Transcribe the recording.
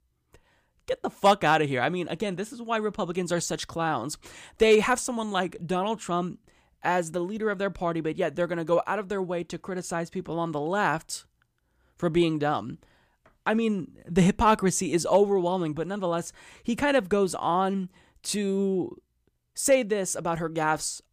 Get the fuck out of here. I mean, again, this is why Republicans are such clowns. They have someone like Donald Trump as the leader of their party, but yet they're gonna go out of their way to criticize people on the left for being dumb. I mean, the hypocrisy is overwhelming, but nonetheless, he kind of goes on to say this about her gaffes